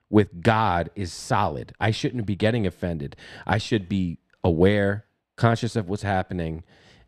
with God is solid. I shouldn't be getting offended. I should be aware, conscious of what's happening,